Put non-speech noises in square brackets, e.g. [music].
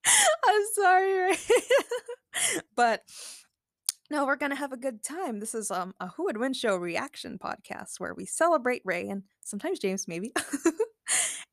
[laughs] I'm sorry Ray [laughs] but no, we're gonna have a good time. This is um, a Who Would Win Show reaction podcast where we celebrate Ray and sometimes James, maybe.